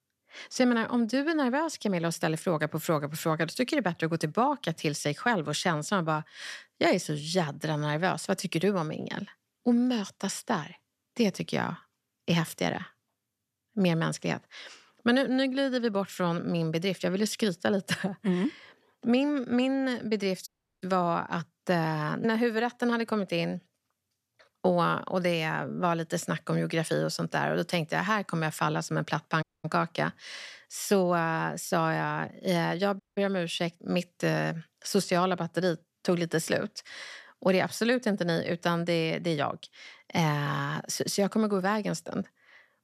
Så jag menar, om du är nervös Camilla och ställer fråga på fråga på fråga, då tycker jag det är bättre att gå tillbaka till sig själv och känna som jag är så jädra nervös. Vad tycker du om Ingel? Och mötas där, det tycker jag är häftigare. Mer mänsklighet. Men nu, nu glider vi bort från min bedrift. Jag ville skryta lite. Mm. Min, min bedrift var att eh, när huvudrätten hade kommit in, och det var lite snack om geografi och sånt där. Och då tänkte jag, här kommer jag falla som en platt pannkaka. Så sa jag, jag ber om ursäkt, mitt sociala batteri tog lite slut. Och det är absolut inte ni, utan det är jag. Så jag kommer gå vägen en stund.